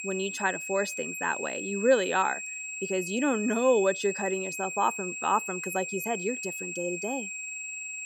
when you try to force things that way. You really are because you don't know what you're cutting yourself off from. Because, off from, like you said, you're different day to day.